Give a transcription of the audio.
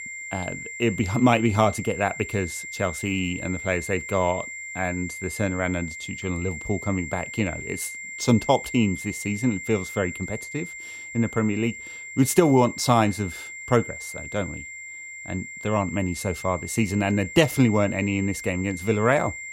uh, it might be hard to get that because Chelsea and the players they've got and the turnaround under Tuchel and Liverpool coming back. You know, it's some top teams this season. It feels very competitive in the Premier League. We'd still want signs of progress, though, don't we? And there aren't many so far this season. And there definitely weren't any in this game against Villarreal.